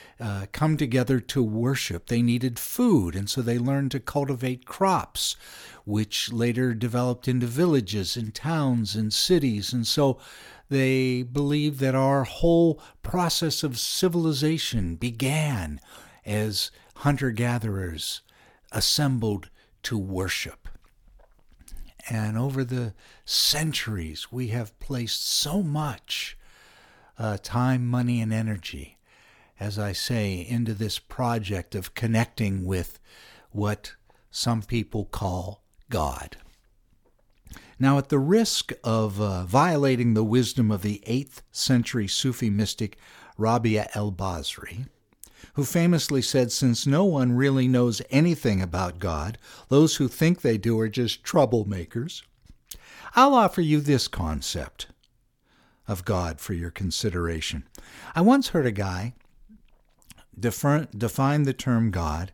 come together to worship, they needed food. And so they learned to cultivate crops, which later developed into villages and towns and cities. And so they believe that our whole process of civilization began as. Hunter gatherers assembled to worship. And over the centuries, we have placed so much uh, time, money, and energy, as I say, into this project of connecting with what some people call God. Now, at the risk of uh, violating the wisdom of the 8th century Sufi mystic Rabia el Basri, who famously said, Since no one really knows anything about God, those who think they do are just troublemakers. I'll offer you this concept of God for your consideration. I once heard a guy defer- define the term God